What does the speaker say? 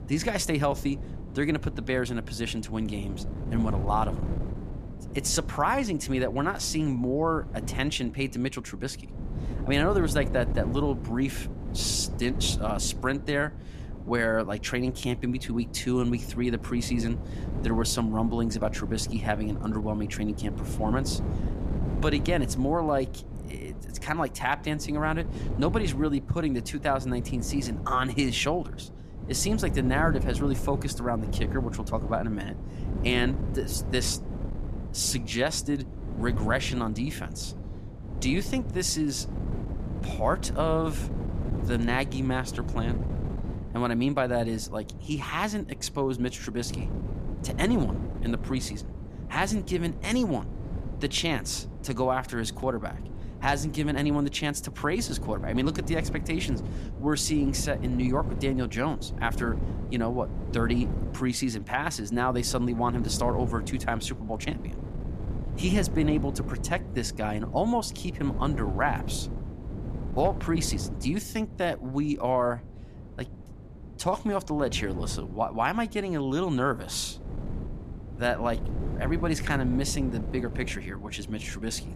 These guys stay healthy. They're going to put the Bears in a position to win games and win a lot of them. It's surprising to me that we're not seeing more attention paid to Mitchell Trubisky. I mean, I know there was like that that little brief stint uh, sprint there, where like training camp in between week two and week three of the preseason, there were some rumblings about Trubisky having an underwhelming training camp performance. But again, it's more like it's, it's kind of like tap dancing around it. Nobody's really putting the 2019 season on his shoulders. It seems like the narrative has really focused around the kicker, which we'll talk about in a minute, and this this. Suggested regression on defense. Do you think this is part of the Nagy master plan? And what I mean by that is, like, he hasn't exposed Mitch Trubisky to anyone in the preseason, hasn't given anyone the chance to go after his quarterback, hasn't given anyone the chance to praise his quarterback. I mean, look at the expectations we're seeing set in New York with Daniel Jones after, you know, what, 30 preseason passes. Now they suddenly want him to start over a two time Super Bowl champion. He has been able to protect this guy and almost keep him under wraps all preseason. Do you think that we are like, talk me off the ledge here, Alyssa? Why why am I getting a little nervous that like everybody's kind of missing the bigger picture here, which is Mitch Trubisky?